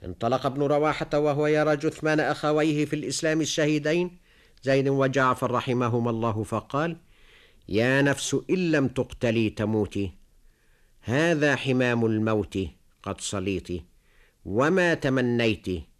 انطلق ابن رواحة وهو يرى جثمان أخويه في الإسلام الشهيدين زيد وجعفر رحمهما الله فقال يا نفس إن لم تقتلي تموتي هذا حمام الموت قد صليتي وما تمنيتي